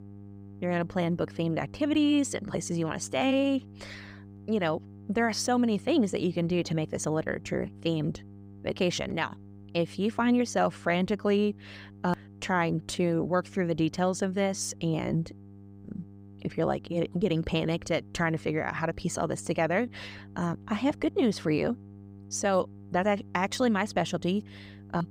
You're going to plan book themed activities and places you want to stay. You know, there are so many things that you can do to make this a literature themed vacation. Now, if you find yourself frantically uh, trying to work through the details of this and if you're like getting panicked at trying to figure out how to piece all this together, uh, I have good news for you. So, that's actually my specialty. Um,